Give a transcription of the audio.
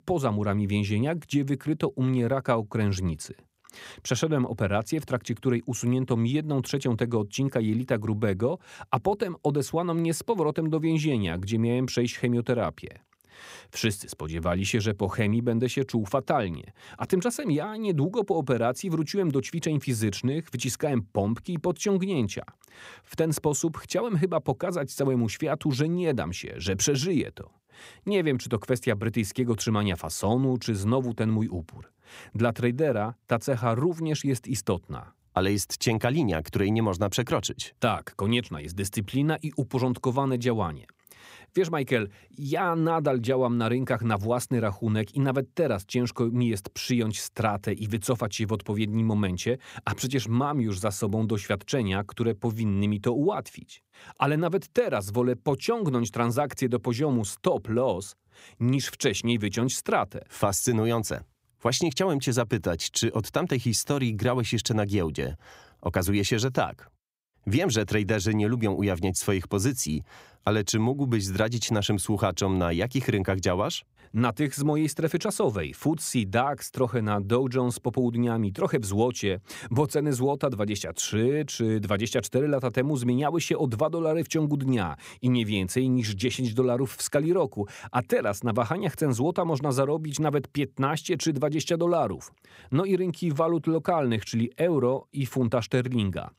poza murami więzienia, gdzie wykryto u mnie raka okrężnicy. Przeszedłem operację, w trakcie której usunięto mi jedną trzecią tego odcinka jelita grubego, a potem odesłano mnie z powrotem do więzienia, gdzie miałem przejść chemioterapię. Wszyscy spodziewali się, że po chemii będę się czuł fatalnie, a tymczasem ja niedługo po operacji wróciłem do ćwiczeń fizycznych, wyciskałem pompki i podciągnięcia. W ten sposób chciałem chyba pokazać całemu światu, że nie dam się, że przeżyję to. Nie wiem, czy to kwestia brytyjskiego trzymania fasonu, czy znowu ten mój upór. Dla tradera ta cecha również jest istotna. Ale jest cienka linia, której nie można przekroczyć. Tak, konieczna jest dyscyplina i uporządkowane działanie. Wiesz, Michael, ja nadal działam na rynkach na własny rachunek i nawet teraz ciężko mi jest przyjąć stratę i wycofać się w odpowiednim momencie, a przecież mam już za sobą doświadczenia, które powinny mi to ułatwić. Ale nawet teraz wolę pociągnąć transakcję do poziomu stop-loss niż wcześniej wyciąć stratę. Fascynujące. Właśnie chciałem Cię zapytać, czy od tamtej historii grałeś jeszcze na giełdzie. Okazuje się, że tak. Wiem, że traderzy nie lubią ujawniać swoich pozycji. Ale czy mógłbyś zdradzić naszym słuchaczom na jakich rynkach działasz? Na tych z mojej strefy czasowej, FTSE, DAX, trochę na Dow Jones po trochę w złocie, bo ceny złota 23 czy 24 lata temu zmieniały się o 2 dolary w ciągu dnia i nie więcej niż 10 dolarów w skali roku, a teraz na wahaniach cen złota można zarobić nawet 15 czy 20 dolarów. No i rynki walut lokalnych, czyli euro i funta sterlinga.